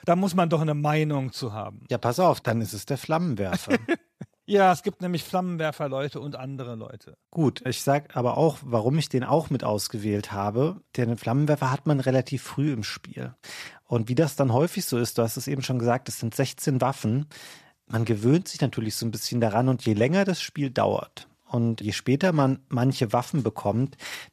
Da muss man doch eine Meinung zu haben. Ja, pass auf, dann ist es der Flammenwerfer. Ja, es gibt nämlich Flammenwerfer-Leute und andere Leute. Gut, ich sag aber auch, warum ich den auch mit ausgewählt habe, denn den Flammenwerfer hat man relativ früh im Spiel. Und wie das dann häufig so ist, du hast es eben schon gesagt, es sind 16 Waffen. Man gewöhnt sich natürlich so ein bisschen daran und je länger das Spiel dauert. Und je später man manche Waffen bekommt,